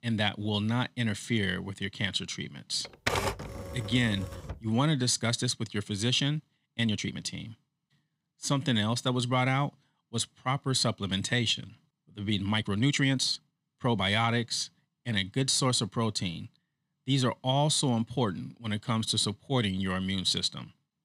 and that will not interfere with your cancer treatments. Again, you wanna discuss this with your physician and your treatment team. Something else that was brought out was proper supplementation, whether it be micronutrients, probiotics, and a good source of protein, these are all so important when it comes to supporting your immune system.